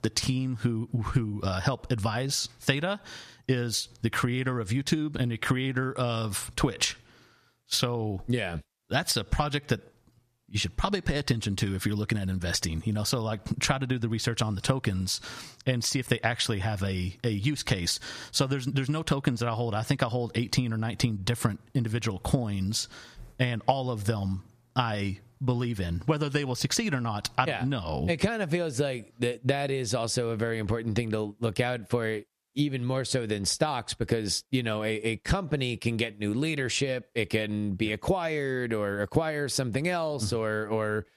the team who who uh, help advise theta is the creator of youtube and a creator of twitch so yeah that's a project that you should probably pay attention to if you're looking at investing you know so like try to do the research on the tokens and see if they actually have a a use case so there's there's no tokens that I hold I think I hold 18 or 19 different individual coins and all of them I believe in whether they will succeed or not i yeah. don't know it kind of feels like that that is also a very important thing to look out for even more so than stocks because you know a, a company can get new leadership it can be acquired or acquire something else mm-hmm. or or